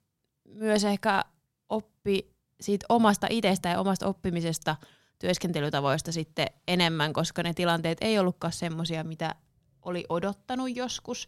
myös ehkä oppi siitä omasta itsestä ja omasta oppimisesta työskentelytavoista sitten enemmän, koska ne tilanteet ei ollutkaan semmoisia, mitä oli odottanut joskus.